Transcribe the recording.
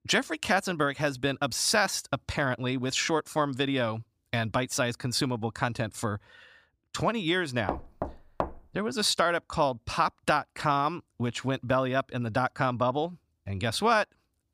Jeffrey Katzenberg has been obsessed apparently with short form video and bite sized consumable content for 20 years now. There was a startup called Pop.com, which went belly up in the dot com bubble. And guess what?